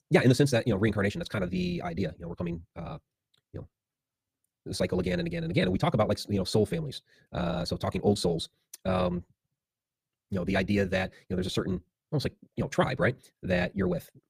yeah in the sense that you know reincarnation that's kind of the idea you know we're coming uh you know the cycle again and again and again and we talk about like you know soul families uh so talking old souls um you know the idea that you know there's a certain almost like you know tribe right that you're with